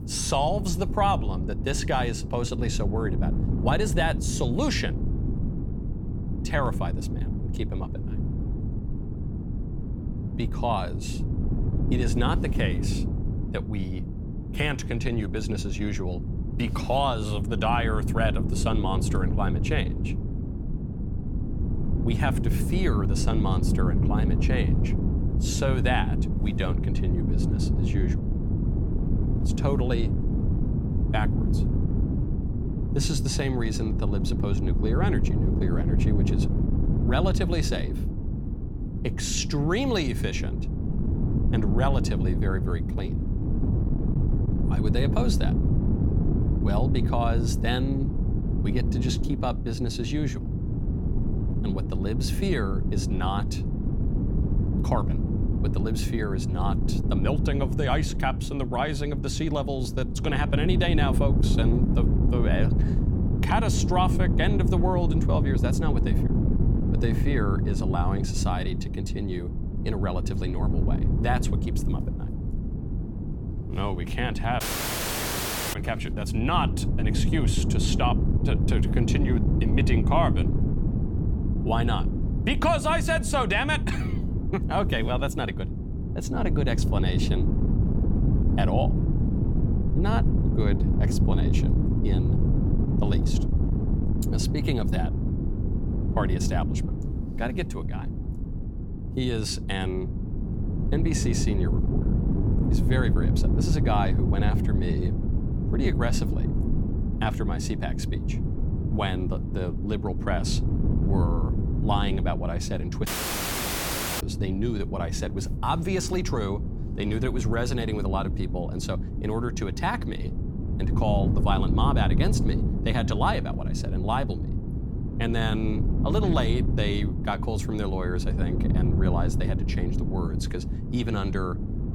solves the problem that this guy is supposedly so worried about, why does that solution terrify this man and keep him up at night? Because it is not the case that we can't continue business as usual because of the dire threat of the sun monster and climate change. We have to fear the sun monster and climate change so that we don't continue business as usual. It's totally backwards. This is the same reason that the Libs oppose nuclear energy, nuclear energy, which is relatively safe, extremely efficient, and relatively very, very clean. Why would they oppose that? Well, because then we get to just keep up business as usual. And what the Libs fear is not carbon. What the Libs fear is not the melting of the ice caps and the rising of the sea levels that's going to happen any day now, folks, and the, the uh, catastrophic end of the world in 12 years. That's not what they fear. What they fear is allowing society to continue in a relatively normal way. That's what keeps them up at night. No, we can't have carbon capture, that's not an excuse to stop, to, to, to continue emitting carbon. Why not? Because I said so. Damn it! okay, well that's not a good, that's not a good explanation, at all. Not a good explanation in the least. Now, Speaking of that, party establishment. Got to get to a guy. He is an NBC senior reporter. He's very very upset. This is a guy who went after me pretty aggressively after my CPAC speech, when the, the liberal press were lying about what i said and twisting because they knew that what i said was obviously true they knew that it was resonating with a lot of people and so in order to attack me and to call the violent mob out against me they had to lie about what i said and libel me and then a little late they got calls from their lawyers i think and realized they had to change the words cuz even under